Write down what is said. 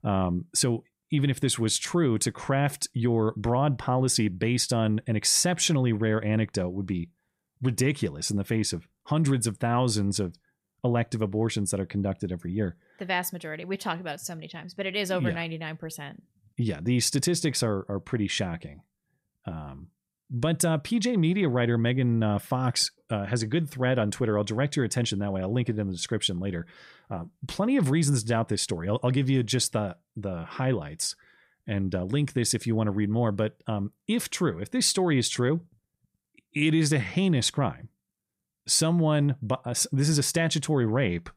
so. Even if this was true, to craft your broad policy based on an exceptionally rare anecdote would be ridiculous in the face of hundreds of thousands of elective abortions that are conducted every year. The vast majority we talked about it so many times, but it is over ninety nine percent. Yeah, the statistics are are pretty shocking. Um, but uh, PJ media writer Megan uh, Fox uh, has a good thread on Twitter. I'll direct your attention that way. I'll link it in the description later. Uh, plenty of reasons to doubt this story. I'll, I'll give you just the, the highlights and uh, link this if you want to read more. But um, if true, if this story is true, it is a heinous crime. Someone, bu- uh, this is a statutory rape